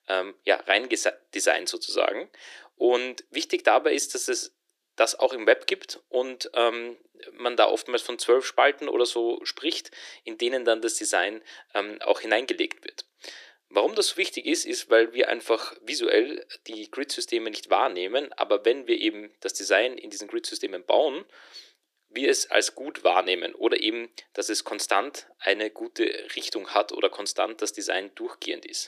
ähm, ja, reingesignt sozusagen. Und wichtig dabei ist, dass es das auch im Web gibt und ähm, man da oftmals von zwölf Spalten oder so spricht, in denen dann das Design ähm, auch hineingelegt wird. Warum das so wichtig ist, ist, weil wir einfach visuell die Grid-Systeme nicht wahrnehmen, aber wenn wir eben das Design in diesen Grid-Systemen bauen, wir es als gut wahrnehmen oder eben, dass es konstant eine gute Richtung hat oder konstant das Design durchgehend ist,